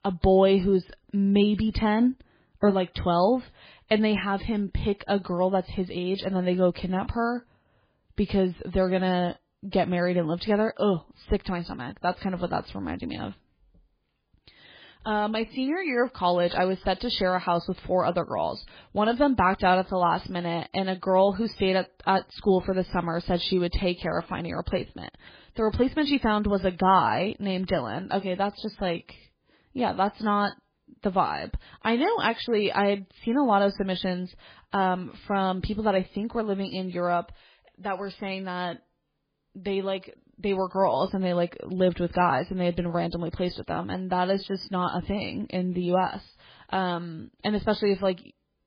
a boy who's maybe ten or like twelve, and they have him pick a girl that's his age, and then they go kidnap her because they're gonna. Get married and live together. Oh, sick to my stomach. That's kind of what that's reminding me of. Uh, my senior year of college, I was set to share a house with four other girls. One of them backed out at the last minute, and a girl who stayed at, at school for the summer said she would take care of finding a replacement. The replacement she found was a guy named Dylan. Okay, that's just like, yeah, that's not the vibe. I know, actually, I had seen a lot of submissions um, from people that I think were living in Europe that were saying that. They like they were girls, and they like lived with guys, and they had been randomly placed with them, and that is just not a thing in the u s um and especially if like